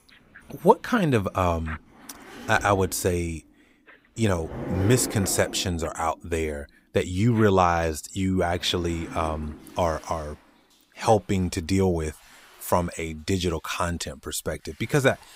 What kind of, um, I, I would say, you know, misconceptions are out there that you realized you actually um, are are helping to deal with from a digital content perspective. Because I